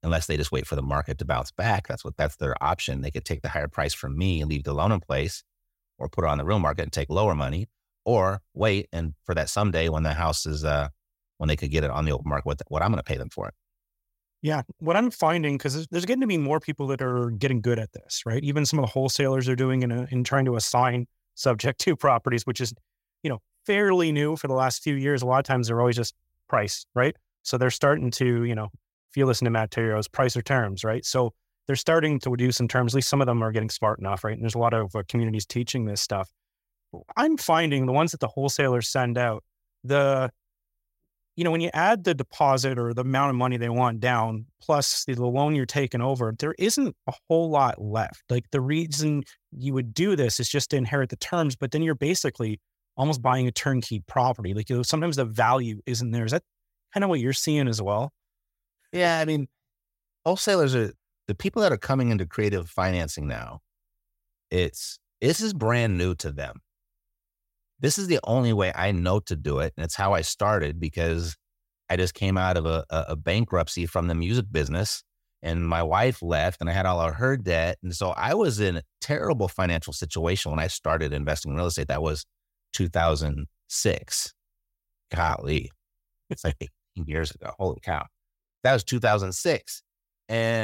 unless they just wait for the market to bounce back, that's what that's their option. They could take the higher price from me and leave the loan in place, or put it on the real market and take lower money, or wait and for that someday when the house is uh when they could get it on the open market, what the, what I'm going to pay them for it? Yeah, what I'm finding because there's, there's getting to be more people that are getting good at this, right? Even some of the wholesalers are doing in and in trying to assign subject to properties, which is you know fairly new for the last few years. A lot of times they're always just price, right? So they're starting to you know, feel you listen to materials, price or terms, right? So they're starting to do some terms. At least some of them are getting smart enough, right? And there's a lot of uh, communities teaching this stuff. I'm finding the ones that the wholesalers send out the. You know, when you add the deposit or the amount of money they want down, plus the loan you're taking over, there isn't a whole lot left. Like the reason you would do this is just to inherit the terms, but then you're basically almost buying a turnkey property. Like you know, sometimes the value isn't there. Is that kind of what you're seeing as well? Yeah. I mean, wholesalers are the people that are coming into creative financing now. It's this is brand new to them. This is the only way I know to do it. And it's how I started because I just came out of a a bankruptcy from the music business and my wife left and I had all of her debt. And so I was in a terrible financial situation when I started investing in real estate. That was 2006. Golly. It's like 18 years ago. Holy cow. That was 2006.